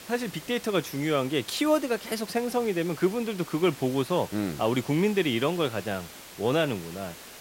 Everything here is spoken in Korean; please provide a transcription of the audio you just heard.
사실 빅데이터가 중요한 게 키워드가 계속 생성이 되면 그분들도 그걸 보고서 음. 아, 우리 국민들이 이런 걸 가장 원하는구나.